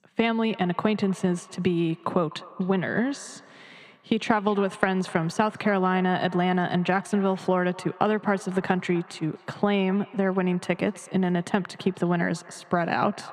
family, and acquaintances to be quote, "winners. He traveled with friends from South Carolina, Atlanta, and Jacksonville, Florida, to other parts of the country to claim their winning tickets in an attempt to keep the winners spread out.